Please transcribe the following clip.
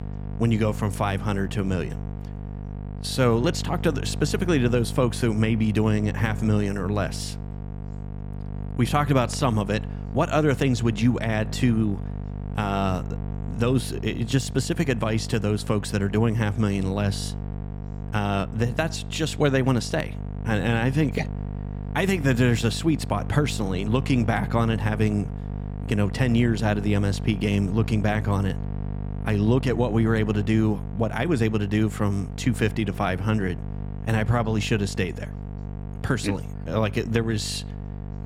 when you go from five hundred to a million. So, let's talk to the, specifically to those folks who may be doing half a million or less. We've talked about some of it. What other things would you add to? Uh, those just specific advice to those folks that are doing half a million less, uh, that that's just where they want to stay. And, and I think, yeah. I think that there's a sweet spot personally, looking back on it, having you know 10 years out of the MSP game, looking back on it. I look at what we were able to do, what I was able to do from 250 to 500, and I probably should have stayed there personally. Yeah. Like, it, there was,